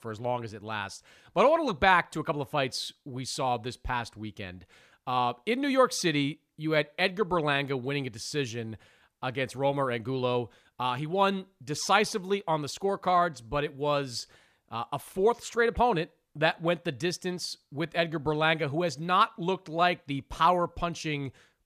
as long as it lasts. But I want to look back to a couple of fights we saw this past weekend. Uh, in New York City, you had Edgar Berlanga winning a decision. Against Romer and Gulo. Uh, He won decisively on the scorecards, but it was uh, a fourth straight opponent that went the distance with Edgar Berlanga, who has not looked like the power punching